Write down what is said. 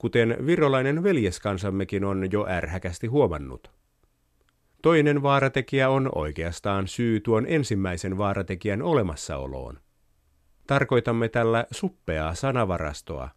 virolainen veljeskansammekin on jo ärhäkästi huomannut. Toinen vaaratekijä on oikeastaan syy tuon ensimmäisen vaaratekijän olemassaoloon. Tarkoitamme tällä suppeaa sanavarastoa,